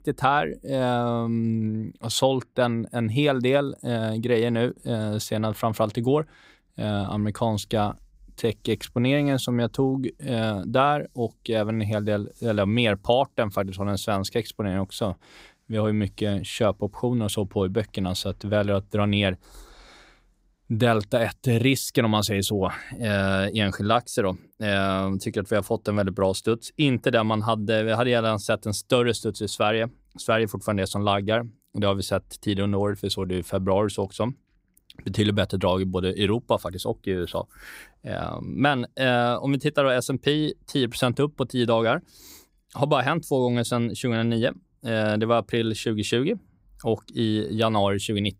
här, eh, har sålt en, en hel del eh, grejer nu, framför eh, framförallt igår. Eh, amerikanska Tech-exponeringen som jag tog eh, där och även en hel del merparten av den svenska exponeringen också. Vi har ju mycket köpoptioner och så på i böckerna, så att vi väljer att dra ner Delta 1-risken, om man säger så, i eh, enskilda aktier. Jag eh, tycker att vi har fått en väldigt bra studs. Inte där man hade, vi hade gärna sett en större studs i Sverige. Sverige är fortfarande det som laggar. Det har vi sett tidigare under året. Vi såg det i februari så också. Betydligt bättre drag i både Europa faktiskt och i USA. Men om vi tittar på S&P, 10 upp på 10 dagar. Har bara hänt två gånger sedan 2009. Det var april 2020. Och i januari